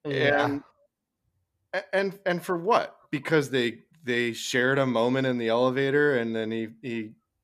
yeah. And and and for what? Because they they shared a moment in the elevator and then he he